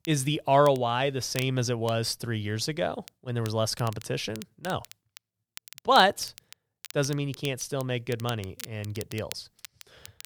is the ROI the same as it was three years ago when there was less competition? No. But doesn't mean you can't still make good money and get deals.